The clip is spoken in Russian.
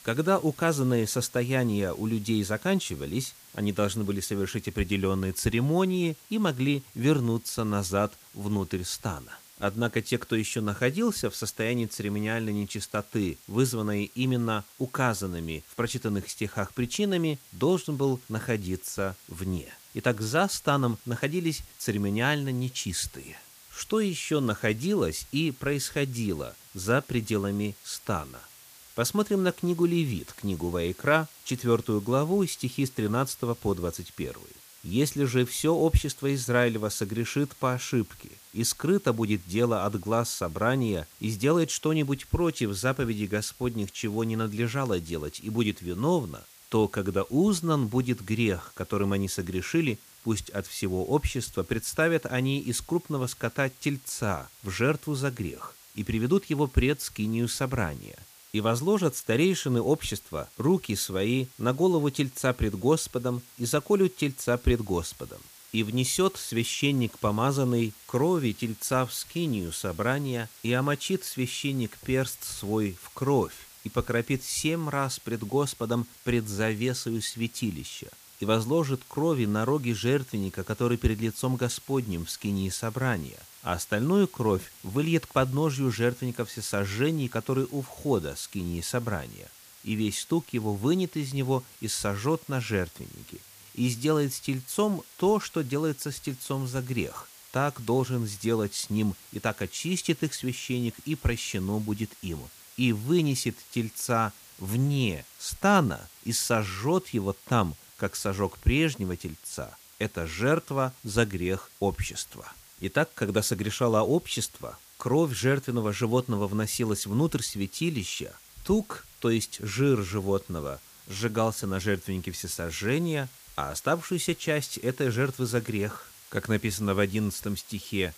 Когда указанные состояния у людей заканчивались, они должны были совершить определенные церемонии и могли вернуться назад внутрь стана. Однако те, кто еще находился в состоянии церемониальной нечистоты, вызванной именно указанными в прочитанных стихах причинами, должен был находиться вне. Итак, за станом находились церемониально нечистые. Что еще находилось и происходило за пределами стана? Посмотрим на книгу Левит, книгу Вайкра, 4 главу, стихи с 13 по 21. Если же все общество Израилева согрешит по ошибке и скрыто будет дело от глаз собрания и сделает что-нибудь против заповеди Господних, чего не надлежало делать и будет виновно, то, когда узнан будет грех, которым они согрешили, пусть от всего общества представят они из крупного скота тельца в жертву за грех и приведут его пред скинию собрания, и возложат старейшины общества руки свои на голову тельца пред Господом и заколют тельца пред Господом. И внесет священник помазанный крови тельца в скинию собрания и омочит священник перст свой в кровь и покропит семь раз пред Господом пред завесою святилища, и возложит крови на роги жертвенника, который перед лицом Господним в скинии собрания, а остальную кровь выльет к подножью жертвенника всесожжений, который у входа в скинии собрания, и весь стук его вынет из него и сожжет на жертвенники, и сделает с тельцом то, что делается с тельцом за грех, так должен сделать с ним, и так очистит их священник, и прощено будет им, и вынесет тельца вне стана, и сожжет его там, как сожег прежнего тельца, это жертва за грех общества. Итак, когда согрешало общество, кровь жертвенного животного вносилась внутрь святилища, тук, то есть жир животного, сжигался на жертвеннике всесожжения, а оставшуюся часть этой жертвы за грех как написано в одиннадцатом стихе,